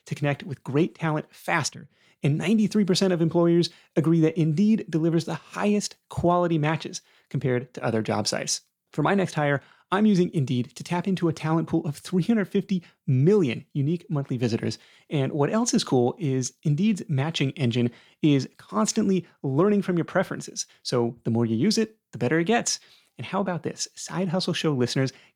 to connect with great talent faster. And 93% of employers agree that Indeed delivers the highest quality matches compared to other job sites. For my next hire, I'm using Indeed to tap into a talent pool of 350 million unique monthly visitors. And what else is cool is Indeed's matching engine is constantly learning from your preferences. So the more you use it, the better it gets and how about this side hustle show listeners